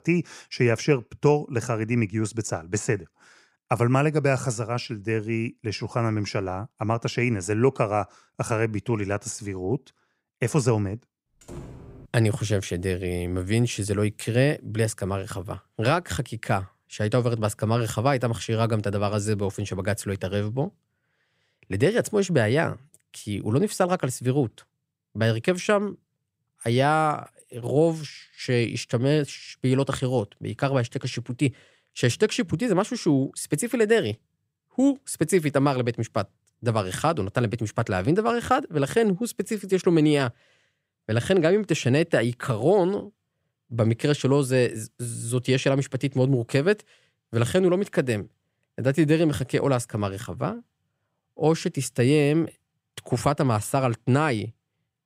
שיאפשר פטור לחרדים מגיוס בצה״ל, בסדר. אבל מה לגבי החזרה של דרעי לשולחן הממשלה? אמרת שהנה, זה לא קרה אחרי ביטול עילת הסבירות. איפה זה עומד? אני חושב שדרעי מבין שזה לא יקרה בלי הסכמה רחבה. רק חקיקה שהייתה עוברת בהסכמה רחבה, הייתה מכשירה גם את הדבר הזה באופן שבג"ץ לא התערב בו. לדרעי עצמו כי הוא לא נפסל רק על סבירות. בהרכב שם היה רוב שהשתמש פעילות אחרות, בעיקר בהשתק השיפוטי. שהשתק שיפוטי זה משהו שהוא ספציפי לדרעי. הוא ספציפית אמר לבית משפט דבר אחד, הוא נתן לבית משפט להבין דבר אחד, ולכן הוא ספציפית יש לו מניעה. ולכן גם אם תשנה את העיקרון, במקרה שלו זה, זו תהיה שאלה משפטית מאוד מורכבת, ולכן הוא לא מתקדם. לדעתי דרעי מחכה או להסכמה רחבה, או שתסתיים. תקופת המאסר על תנאי